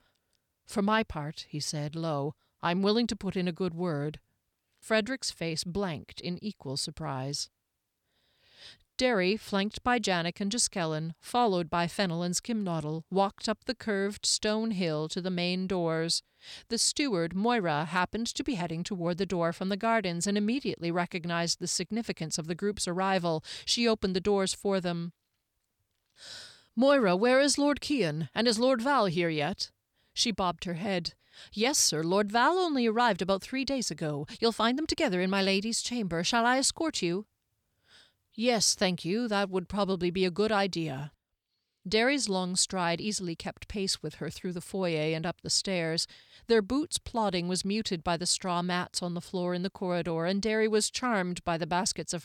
"For my part," he said low, "I'm willing to put in a good word." Frederick's face blanked in equal surprise. Jerry, flanked by Janik and Jiskellin, followed by Fennel and Skimnoddle, walked up the curved stone hill to the main doors. The steward, Moira, happened to be heading toward the door from the gardens, and immediately recognized the significance of the group's arrival. She opened the doors for them. Moira, where is Lord Kian? And is Lord Val here yet? She bobbed her head. Yes, sir, Lord Val only arrived about three days ago. You'll find them together in my lady's chamber. Shall I escort you? "Yes, thank you; that would probably be a good idea." Derry's long stride easily kept pace with her through the foyer and up the stairs; their boots' plodding was muted by the straw mats on the floor in the corridor, and Derry was charmed by the baskets of